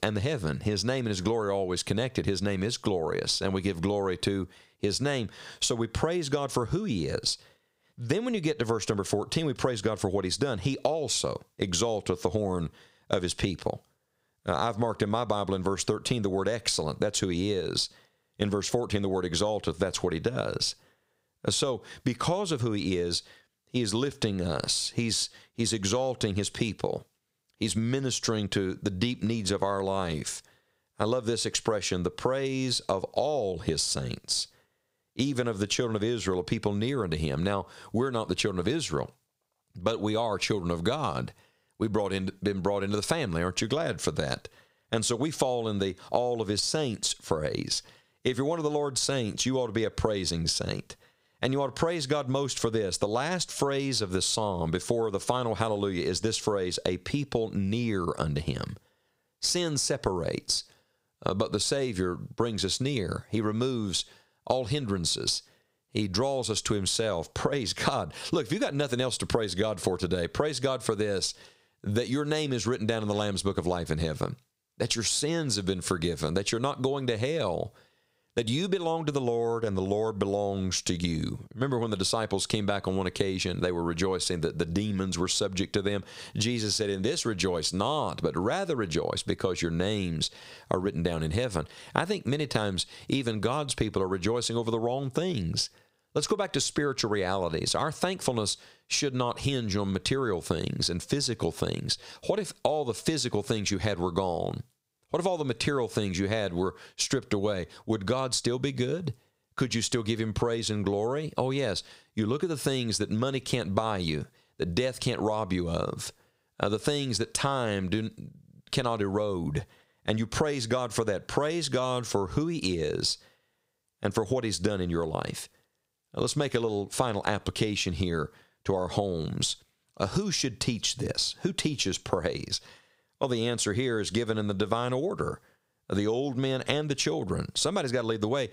and the heaven his name and his glory are always connected his name is glorious and we give glory to his name so we praise God for who he is then, when you get to verse number 14, we praise God for what He's done. He also exalteth the horn of His people. Uh, I've marked in my Bible in verse 13 the word excellent. That's who He is. In verse 14, the word exalteth. That's what He does. Uh, so, because of who He is, He is lifting us, he's, he's exalting His people, He's ministering to the deep needs of our life. I love this expression the praise of all His saints even of the children of Israel a people near unto him. Now, we're not the children of Israel, but we are children of God. We brought in, been brought into the family. Aren't you glad for that? And so we fall in the all of his saints phrase. If you're one of the Lord's saints, you ought to be a praising saint. And you ought to praise God most for this. The last phrase of this psalm before the final hallelujah is this phrase a people near unto him. Sin separates, uh, but the Savior brings us near. He removes all hindrances he draws us to himself praise god look if you've got nothing else to praise god for today praise god for this that your name is written down in the lamb's book of life in heaven that your sins have been forgiven that you're not going to hell that you belong to the lord and the lord belongs to you. remember when the disciples came back on one occasion they were rejoicing that the demons were subject to them jesus said in this rejoice not but rather rejoice because your names. Are written down in heaven. I think many times even God's people are rejoicing over the wrong things. Let's go back to spiritual realities. Our thankfulness should not hinge on material things and physical things. What if all the physical things you had were gone? What if all the material things you had were stripped away? Would God still be good? Could you still give him praise and glory? Oh, yes. You look at the things that money can't buy you, that death can't rob you of, uh, the things that time do, cannot erode. And you praise God for that. Praise God for who He is and for what He's done in your life. Now, let's make a little final application here to our homes. Uh, who should teach this? Who teaches praise? Well, the answer here is given in the divine order the old men and the children. Somebody's got to lead the way.